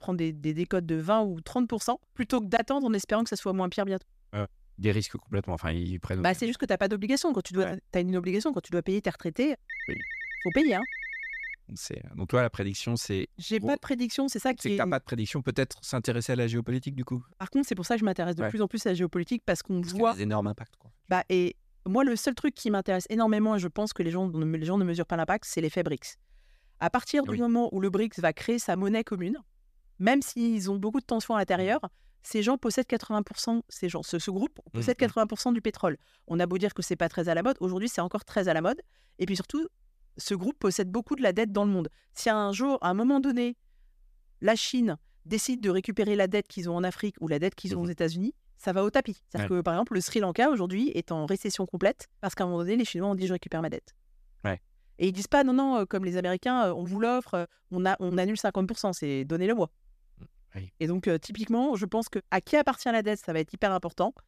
prendre des décotes des de 20 ou 30 plutôt que d'attendre en espérant que ça soit moins pire bientôt. Ouais. Des risques complètement. Enfin, ils prennent... bah, c'est juste que tu n'as pas d'obligation. Quand tu dois... ouais. as une obligation, quand tu dois payer tes retraités, il oui. faut payer. Hein. C'est... Donc, toi, la prédiction, c'est. J'ai oh. pas de prédiction, c'est ça qui. C'est tu que n'as pas de prédiction, peut-être s'intéresser à la géopolitique du coup. Par contre, c'est pour ça que je m'intéresse ouais. de plus en plus à la géopolitique parce qu'on parce voit. Qu'il y a des énormes impacts. Quoi. Bah, et moi, le seul truc qui m'intéresse énormément, et je pense que les gens, les gens ne mesurent pas l'impact, c'est l'effet BRICS. À partir oui. du moment où le BRICS va créer sa monnaie commune, même s'ils si ont beaucoup de tensions à l'intérieur, mmh. Ces gens possèdent 80%, ces gens, ce, ce groupe possède oui. 80% du pétrole. On a beau dire que ce n'est pas très à la mode, aujourd'hui c'est encore très à la mode. Et puis surtout, ce groupe possède beaucoup de la dette dans le monde. Si un jour, à un moment donné, la Chine décide de récupérer la dette qu'ils ont en Afrique ou la dette qu'ils ont oui. aux États-Unis, ça va au tapis. C'est-à-dire oui. que par exemple, le Sri Lanka aujourd'hui est en récession complète parce qu'à un moment donné, les Chinois ont dit je récupère ma dette. Oui. Et ils ne disent pas non, non, comme les Américains, on vous l'offre, on, a, on annule 50%, c'est donnez-le-moi. Oui. Et donc, euh, typiquement, je pense que à qui appartient la dette, ça va être hyper important.